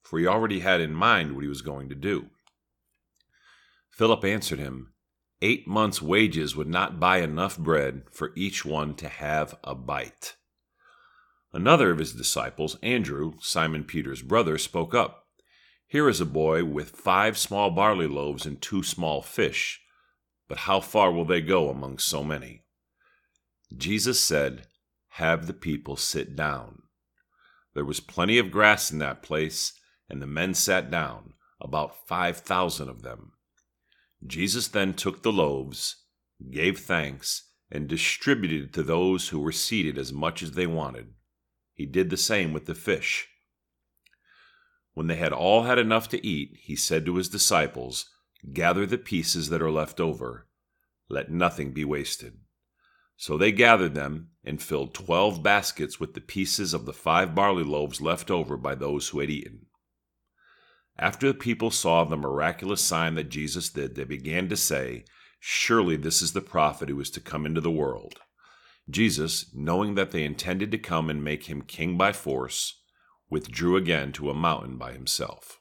for he already had in mind what he was going to do. Philip answered him, Eight months' wages would not buy enough bread for each one to have a bite. Another of his disciples, Andrew, Simon Peter's brother, spoke up, Here is a boy with five small barley loaves and two small fish, but how far will they go among so many? Jesus said, have the people sit down. There was plenty of grass in that place, and the men sat down, about five thousand of them. Jesus then took the loaves, gave thanks, and distributed to those who were seated as much as they wanted. He did the same with the fish. When they had all had enough to eat, he said to his disciples, Gather the pieces that are left over, let nothing be wasted. So they gathered them and filled twelve baskets with the pieces of the five barley loaves left over by those who had eaten. After the people saw the miraculous sign that Jesus did, they began to say, Surely this is the prophet who is to come into the world. Jesus, knowing that they intended to come and make him king by force, withdrew again to a mountain by himself.